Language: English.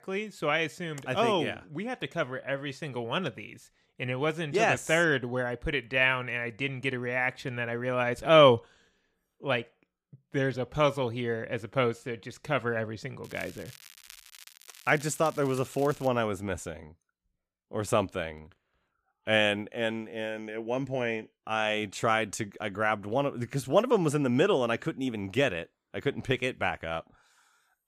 So I assumed, I oh, think, yeah. we have to cover every single one of these, and it wasn't until yes. the third where I put it down and I didn't get a reaction that I realized, oh, like there's a puzzle here as opposed to just cover every single geyser. I just thought there was a fourth one I was missing or something. And and and at one point I tried to I grabbed one of because one of them was in the middle and I couldn't even get it. I couldn't pick it back up.